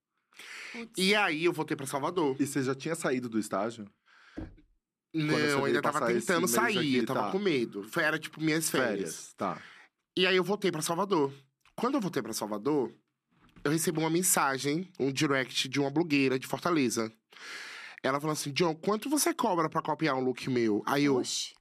Entendi. E aí eu voltei pra Salvador. E você já tinha saído do estágio? Não, eu saí, eu ainda tava tentando sair, tá. tava com medo. Foi, era tipo minhas férias. férias. Tá. E aí eu voltei pra Salvador. Quando eu voltei pra Salvador, eu recebi uma mensagem, um direct de uma blogueira de Fortaleza. Ela falou assim: John, quanto você cobra pra copiar um look meu? Aí eu. Oxi.